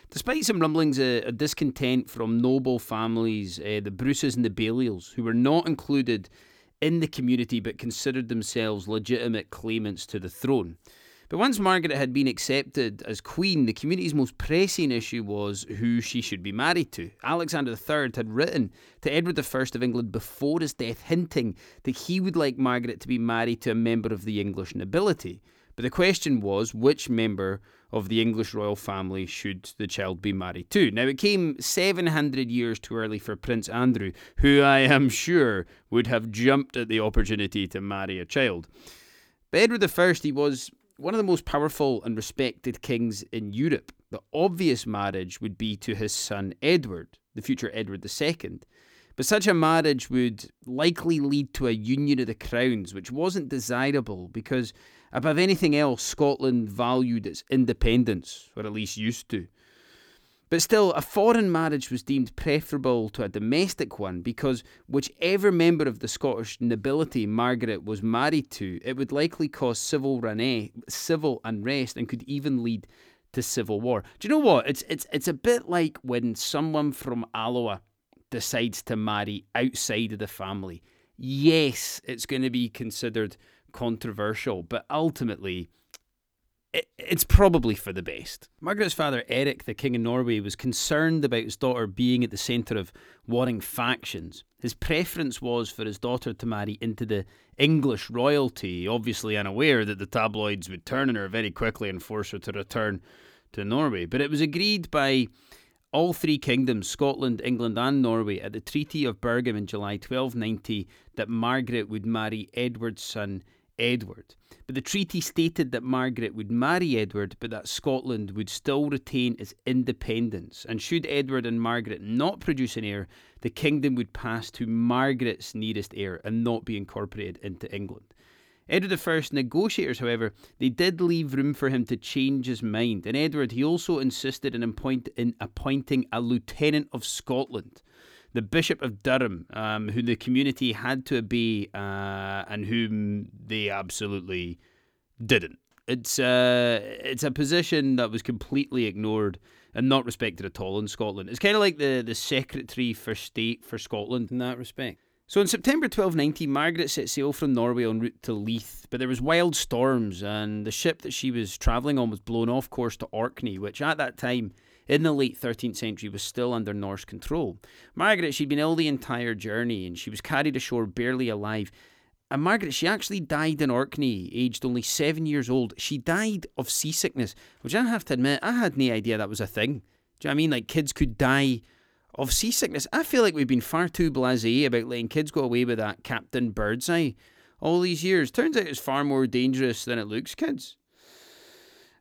despite some rumblings of discontent from noble families, uh, the Bruce's and the Balliols, who were not included in the community but considered themselves legitimate claimants to the throne. But once Margaret had been accepted as Queen, the community's most pressing issue was who she should be married to. Alexander III had written to Edward I of England before his death, hinting that he would like Margaret to be married to a member of the English nobility. But the question was which member of the English royal family should the child be married to? Now, it came 700 years too early for Prince Andrew, who I am sure would have jumped at the opportunity to marry a child. But Edward I, he was. One of the most powerful and respected kings in Europe, the obvious marriage would be to his son Edward, the future Edward II. But such a marriage would likely lead to a union of the crowns, which wasn't desirable because, above anything else, Scotland valued its independence, or at least used to. But still, a foreign marriage was deemed preferable to a domestic one because, whichever member of the Scottish nobility Margaret was married to, it would likely cause civil unrest and could even lead to civil war. Do you know what? It's, it's, it's a bit like when someone from Alloa decides to marry outside of the family. Yes, it's going to be considered controversial, but ultimately, it's probably for the best. Margaret's father, Eric, the King of Norway, was concerned about his daughter being at the centre of warring factions. His preference was for his daughter to marry into the English royalty, obviously unaware that the tabloids would turn on her very quickly and force her to return to Norway. But it was agreed by all three kingdoms, Scotland, England, and Norway, at the Treaty of Bergham in July twelve ninety that Margaret would marry Edward's son. Edward, but the treaty stated that Margaret would marry Edward, but that Scotland would still retain its independence. And should Edward and Margaret not produce an heir, the kingdom would pass to Margaret's nearest heir and not be incorporated into England. Edward I's Negotiators, however, they did leave room for him to change his mind. And Edward, he also insisted in appointing a lieutenant of Scotland. The Bishop of Durham, um, who the community had to obey, uh, and whom they absolutely didn't. It's a uh, it's a position that was completely ignored and not respected at all in Scotland. It's kind of like the, the Secretary for State for Scotland in that respect. So in September 1290, Margaret set sail from Norway en route to Leith, but there was wild storms, and the ship that she was travelling on was blown off course to Orkney, which at that time in the late 13th century, was still under Norse control. Margaret, she'd been ill the entire journey, and she was carried ashore barely alive. And Margaret, she actually died in Orkney, aged only seven years old. She died of seasickness, which I have to admit, I had no idea that was a thing. Do you know what I mean? Like, kids could die of seasickness. I feel like we've been far too blasé about letting kids go away with that Captain Birdseye all these years. Turns out it's far more dangerous than it looks, kids.